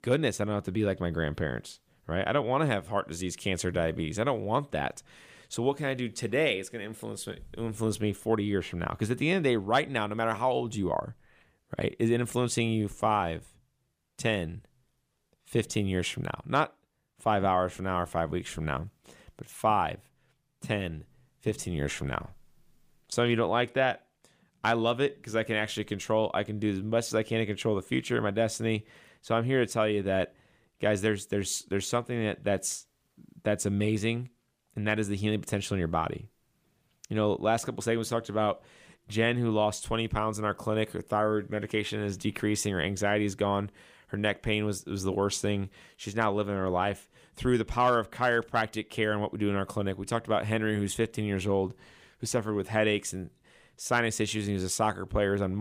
goodness I don't have to be like my grandparents, right? I don't want to have heart disease, cancer, diabetes. I don't want that so what can i do today it's going to influence me 40 years from now because at the end of the day right now no matter how old you are right is it influencing you 5 10 15 years from now not 5 hours from now or 5 weeks from now but 5 10 15 years from now some of you don't like that i love it because i can actually control i can do as much as i can to control the future my destiny so i'm here to tell you that guys there's there's there's something that that's that's amazing and that is the healing potential in your body. You know, last couple of segments talked about Jen who lost 20 pounds in our clinic. Her thyroid medication is decreasing. Her anxiety is gone. Her neck pain was, was the worst thing. She's now living her life through the power of chiropractic care and what we do in our clinic. We talked about Henry who's 15 years old, who suffered with headaches and sinus issues. And he was a soccer player, is on